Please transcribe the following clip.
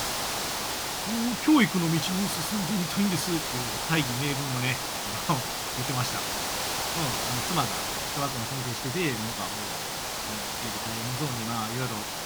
教育の道に進んでみたいんですっていう大義名分をね、あの 、言ってました。うん、あの、妻が小学校の先生してて、なんかもう、んだろう、家で大変そうに、まあ、いろいろ